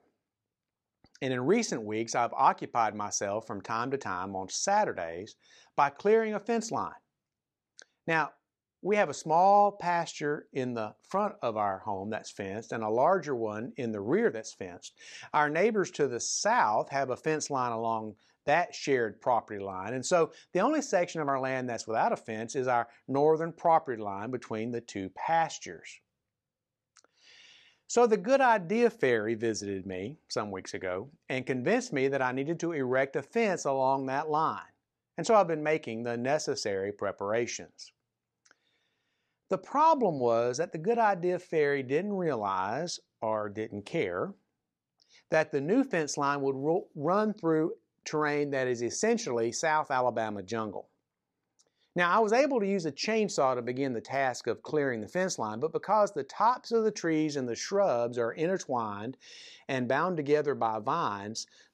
And in recent weeks, I've occupied myself from time to time on Saturdays by clearing a fence line. Now, we have a small pasture in the front of our home that's fenced and a larger one in the rear that's fenced. Our neighbors to the south have a fence line along that shared property line. And so the only section of our land that's without a fence is our northern property line between the two pastures. So the Good Idea Fairy visited me some weeks ago and convinced me that I needed to erect a fence along that line. And so I've been making the necessary preparations. The problem was that the Good Idea Ferry didn't realize, or didn't care, that the new fence line would ru- run through terrain that is essentially South Alabama jungle. Now, I was able to use a chainsaw to begin the task of clearing the fence line, but because the tops of the trees and the shrubs are intertwined and bound together by vines,